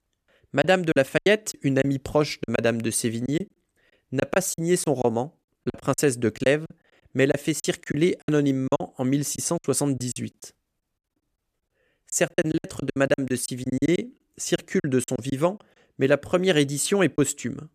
Madame de Lafayette, une amie proche de Madame de Sévigné, n'a pas signé son roman, La princesse de Clèves, mais l'a fait circuler anonymement en 1678. Certaines lettres de Madame de Sévigné circulent de son vivant, mais la première édition est posthume